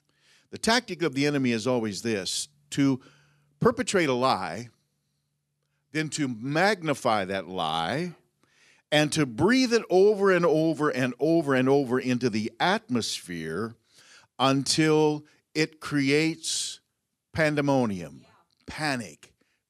The tactic of the enemy is always this: to perpetrate a lie, then to magnify that lie, and to breathe it over and over and over and over into the atmosphere until. It creates pandemonium, yeah. panic,